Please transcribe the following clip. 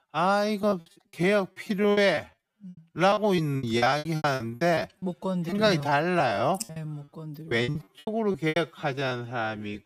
아, 이거 개혁 필요해! 라고 이야기 하는데, 생각이 달라요. 왼쪽으로 개혁하지 않은 사람이